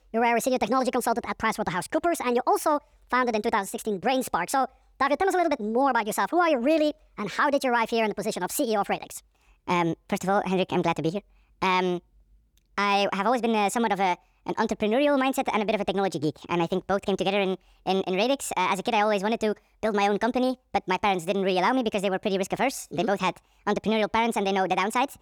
you were a senior technology consultant at PricewaterhouseCoopers and you also founded in 2016 Brainspark. So Davio, tell us a little bit more about yourself. Who are you really and how did you arrive here in the position of CEO of Radix? Um, First of all, Hendrik, I'm glad to be here. Um, I have always been a, somewhat of a, an entrepreneurial mindset and a bit of a technology geek. And I think both came together in, in, in Radix. Uh, as a kid, I always wanted to build my own company, but my parents didn't really allow me because they were pretty risk averse. Mm-hmm. They both had entrepreneurial parents and they know the downsides